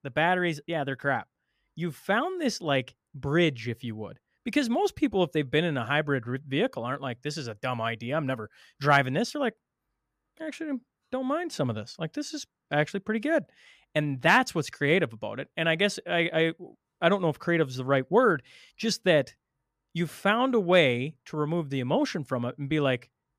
the batteries, yeah, they're crap. You've found this like bridge, if you would. Because most people, if they've been in a hybrid vehicle, aren't like, this is a dumb idea. I'm never driving this. They're like, actually. I'm don't mind some of this. Like this is actually pretty good. And that's what's creative about it. And I guess I, I I don't know if creative is the right word, just that you found a way to remove the emotion from it and be like,